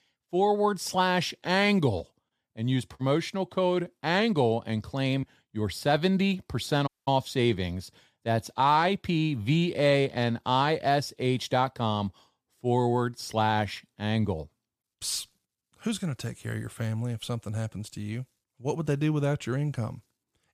forward slash angle and use promotional code angle and claim your 70% off savings. That's ipvanish.com forward slash angle. Psst, who's going to take care of your family if something happens to you? What would they do without your income?